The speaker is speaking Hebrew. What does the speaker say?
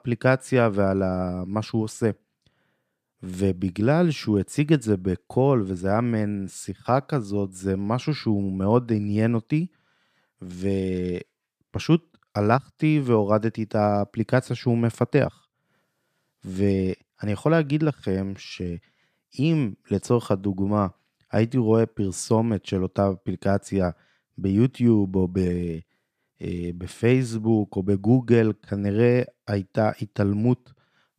ועל מה שהוא עושה. ובגלל שהוא הציג את זה בקול וזה היה מעין שיחה כזאת, זה משהו שהוא מאוד עניין אותי, ופשוט הלכתי והורדתי את האפליקציה שהוא מפתח. ואני יכול להגיד לכם שאם לצורך הדוגמה הייתי רואה פרסומת של אותה אפליקציה ביוטיוב או ב... בפייסבוק או בגוגל, כנראה הייתה התעלמות